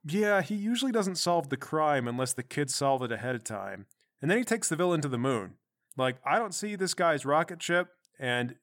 Yeah, he usually doesn't solve the crime unless the kids solve it ahead of time. And then he takes the villain to the moon. Like, I don't see this guy's rocket ship, and